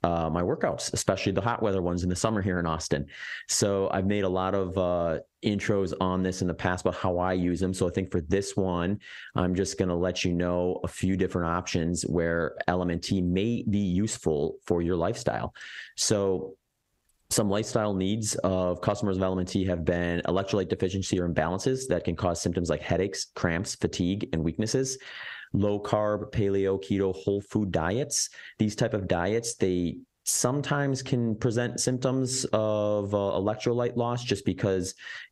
uh, my workouts, especially the hot weather ones in the summer here in Austin. So I've made a lot of uh intros on this in the past about how I use them. So I think for this one, I'm just gonna let you know a few different options where LMNT may be useful for your lifestyle. So some lifestyle needs of customers of LMNT have been electrolyte deficiency or imbalances that can cause symptoms like headaches, cramps, fatigue, and weaknesses low carb paleo keto whole food diets these type of diets they sometimes can present symptoms of uh, electrolyte loss just because